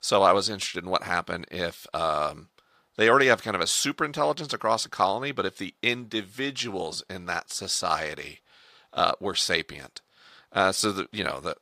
So I was interested in what happened if. Um, they already have kind of a super intelligence across a colony, but if the individuals in that society uh, were sapient. Uh, so, the, you know, the,